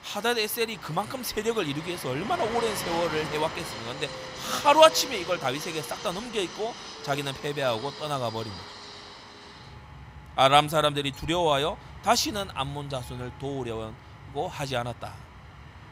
하닷에셀이 그만큼 세력을 이루기 위해서 얼마나 오랜 세월을 해왔겠습니까? 그런데 하루 아침에 이걸 다윗에게 싹다 넘겨 있고 자기는 패배하고 떠나가 버린 거죠. 아람 사람들이 두려워하여 다시는 암몬 자손을 도우려고 하지 않았다.